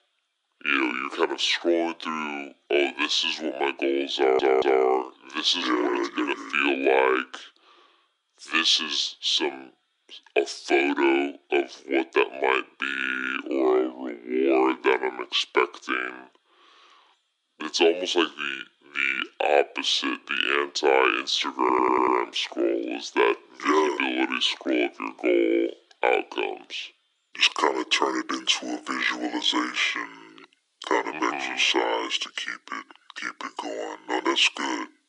you know you're kind of scrolling through oh this is what my goals are this is yeah, what it's yeah, going to yeah, yeah. feel like this is some a photo of what that might be or a reward that i'm expecting it's almost like the the opposite the anti instagram scroll is that visibility yeah. scroll of your goal outcomes just kind of turn it into a visualization kind of mm-hmm. exercise to keep it keep it going no that's good